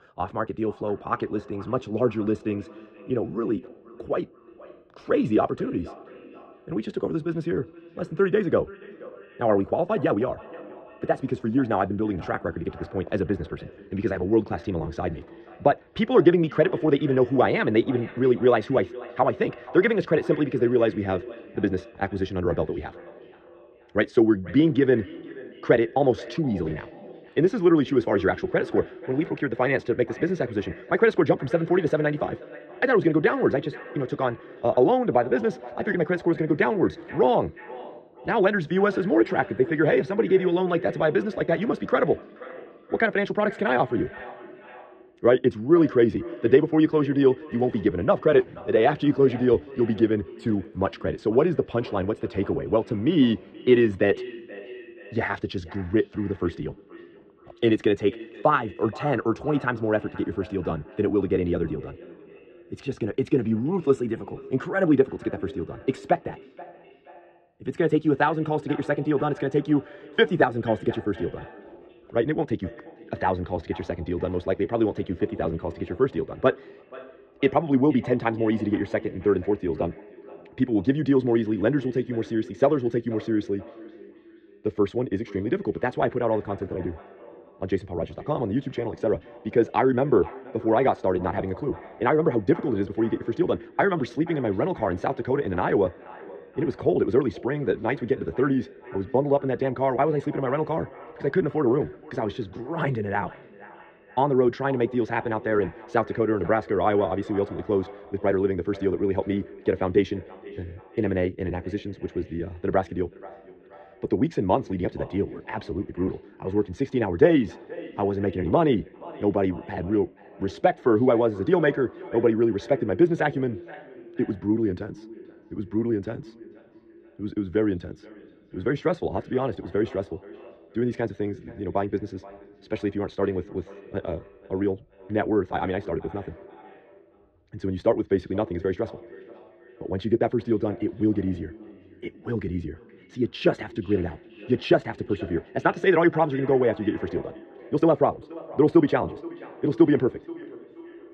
Off-market deal flow, pocket listings, much larger listings, you know, really quite crazy opportunities and we just took over this business here less than 30 days ago now are we qualified yeah we are but that's because for years now i've been building the track record to get to this point as a business person and because i have a world-class team alongside me but people are giving me credit before they even know who i am and they even really realize who i th- how i think they're giving us credit simply because they realize we have the business acquisition under our belt that we have right so we're being given Credit almost too easily now, and this is literally true as far as your actual credit score. When we procured the finance to make this business acquisition, my credit score jumped from 740 to 795. I thought it was going to go downwards. I just, you know, took on uh, a loan to buy the business. I figured my credit score was going to go downwards. Wrong. Now lenders view us as more attractive. They figure, hey, if somebody gave you a loan like that to buy a business like that, you must be credible. What kind of financial products can I offer you? Right? It's really crazy. The day before you close your deal, you won't be given enough credit. The day after you close your deal, you'll be given too much credit. So, what is the punchline? What's the takeaway? Well, to me, it is that you have to just grit through the first deal. And it's going to take five or 10 or 20 times more effort to get your first deal done than it will to get any other deal done. It's just gonna. It's gonna be ruthlessly difficult, incredibly difficult to get that first deal done. Expect that. If it's gonna take you a thousand calls to get your second deal done, it's gonna take you fifty thousand calls to get your first deal done, right? And it won't take you a thousand calls to get your second deal done. Most likely, it probably won't take you fifty thousand calls to get your first deal done. But it probably will be ten times more easy to get your second and third and fourth deals done people will give you deals more easily lenders will take you more seriously sellers will take you more seriously the first one is extremely difficult but that's why i put out all the content that i do on jasonpaulrogers.com on the youtube channel etc because i remember before i got started not having a clue and i remember how difficult it is before you get your first deal done i remember sleeping in my rental car in south dakota and in iowa and it was cold it was early spring the nights would get into the 30s I was bundled up in that damn car. Why was I sleeping in my rental car? Because I couldn't afford a room. Because I was just grinding it out on the road, trying to make deals happen out there in South Dakota or Nebraska or Iowa. Obviously, we ultimately closed with Brighter Living, the first deal that really helped me get a foundation in M and A and in acquisitions, which was the uh, the Nebraska deal. But the weeks and months leading up to that deal were absolutely brutal. I was working sixteen hour days i wasn't making any money nobody had real respect for who i was as a deal maker nobody really respected my business acumen it was brutally intense it was brutally intense it was, it was very intense it was very stressful i'll have to be honest it was very stressful doing these kinds of things you know buying businesses especially if you aren't starting with with a, a, a real net worth I, I mean i started with nothing and so when you start with basically nothing it's very stressful but once you get that first deal done it will get easier it will get easier see so you just have to grit it out you just have to persevere that's not to say that all your problems are going to go away after you get your first deal done you'll still have problems there will still be challenges it'll still be imperfect